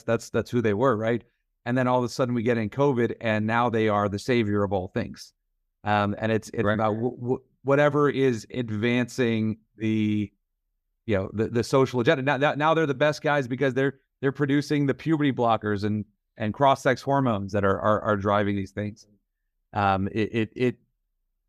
that's, that's who they were. Right. And then all of a sudden we get in COVID and now they are the savior of all things. Um, and it's, it's right. about w- w- whatever is advancing the, you know, the, the social agenda. Now Now they're the best guys because they're, they're producing the puberty blockers and, and cross-sex hormones that are are, are driving these things. Um, it, it it